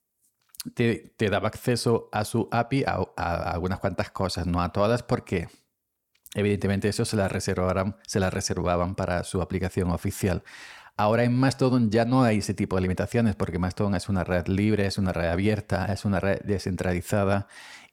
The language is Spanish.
te, te daba acceso a su API, a, a algunas cuantas cosas, no a todas, porque evidentemente eso se la, se la reservaban para su aplicación oficial. Ahora en Mastodon ya no hay ese tipo de limitaciones, porque Mastodon es una red libre, es una red abierta, es una red descentralizada.